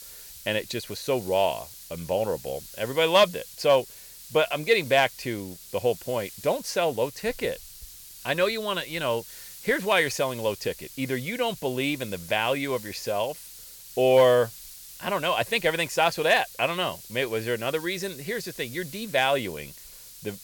and it just was so raw and vulnerable everybody loved it so but i'm getting back to the whole point don't sell low ticket I know you want to, you know. Here's why you're selling low ticket. Either you don't believe in the value of yourself, or I don't know. I think everything starts with that. I don't know. Maybe, was there another reason? Here's the thing. You're devaluing the